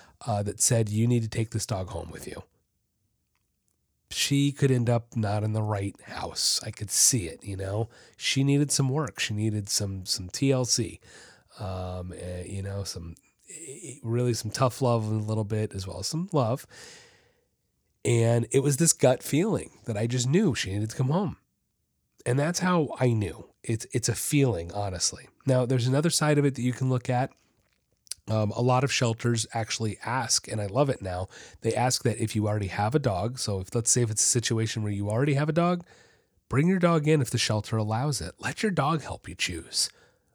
uh, that said you need to take this dog home with you she could end up not in the right house i could see it you know she needed some work she needed some some tlc um, and, you know some really some tough love a little bit as well as some love and it was this gut feeling that i just knew she needed to come home and that's how i knew it's, it's a feeling, honestly. Now, there's another side of it that you can look at. Um, a lot of shelters actually ask, and I love it. Now they ask that if you already have a dog. So, if let's say if it's a situation where you already have a dog, bring your dog in if the shelter allows it. Let your dog help you choose,